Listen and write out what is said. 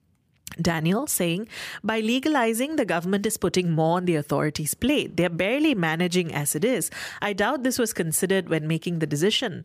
Daniel saying, by legalizing, the government is putting more on the authorities' plate. They're barely managing as it is. I doubt this was considered when making the decision.